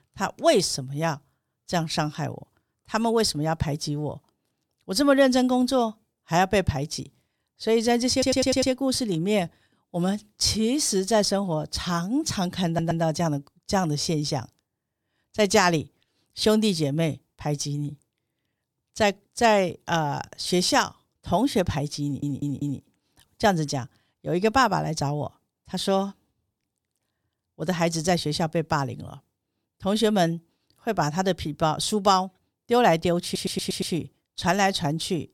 他为什么要这样伤害我？他们为什么要排挤我？我这么认真工作，还要被排挤？所以在这些故事里面，我们其实，在生活常常看到这样的这样的现象：在家里，兄弟姐妹排挤你；在在呃学校，同学排挤你。这样子讲，有一个爸爸来找我，他说：“我的孩子在学校被霸凌了，同学们会把他的皮包、书包丢来丢去，传来传去